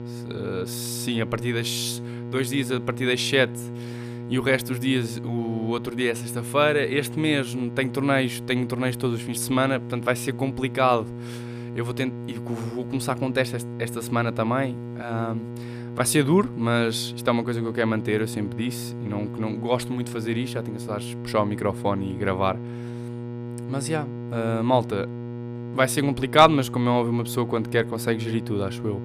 Uh, sim, a partir das. Dois dias a partir das sete e o resto dos dias, o outro dia é sexta-feira. Este mês tenho torneios, tenho torneios todos os fins de semana, portanto vai ser complicado. Eu vou tentar. E vou começar com teste esta semana também. Uh, vai ser duro, mas isto é uma coisa que eu quero manter, eu sempre disse. E não, não gosto muito de fazer isto. Já tenho a saudade de puxar o microfone e gravar. Mas já, yeah, uh, malta. Vai ser complicado, mas como é houve uma pessoa quando quer consegue gerir tudo, acho eu.